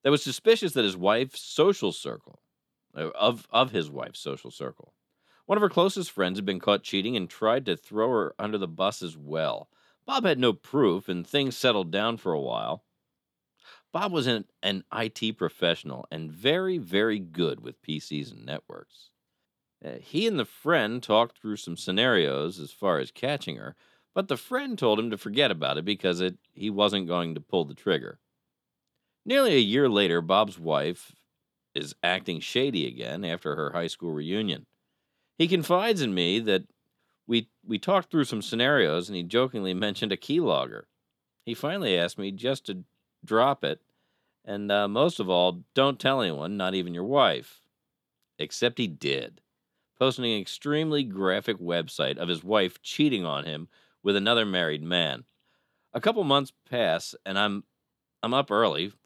that was suspicious that his wife's social circle of, of his wife's social circle. One of her closest friends had been caught cheating and tried to throw her under the bus as well. Bob had no proof and things settled down for a while. Bob was an, an IT professional and very, very good with PCs and networks. Uh, he and the friend talked through some scenarios as far as catching her, but the friend told him to forget about it because it he wasn't going to pull the trigger. Nearly a year later, Bob's wife is acting shady again after her high school reunion. He confides in me that we we talked through some scenarios and he jokingly mentioned a keylogger. He finally asked me just to drop it and uh, most of all don't tell anyone, not even your wife. Except he did. Posting an extremely graphic website of his wife cheating on him with another married man. A couple months pass and I'm I'm up early,